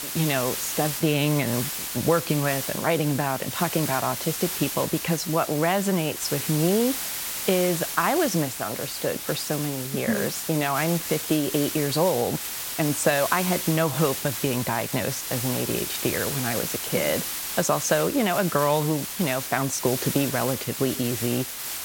you know, studying and working with and writing about and talking about autistic people, because what resonates with me is i was misunderstood for so many years mm-hmm. you know i'm 58 years old and so i had no hope of being diagnosed as an adhd or when i was a kid as also you know a girl who you know found school to be relatively easy